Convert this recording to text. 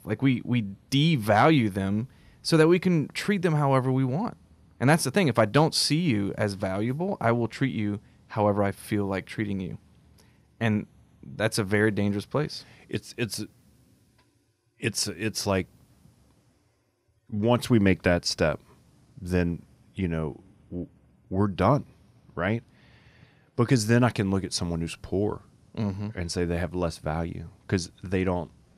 like we, we devalue them so that we can treat them however we want. and that's the thing, if i don't see you as valuable, i will treat you however i feel like treating you. and that's a very dangerous place. it's, it's, it's, it's like once we make that step, then, you know, we're done, right? because then i can look at someone who's poor mm-hmm. and say they have less value because they don't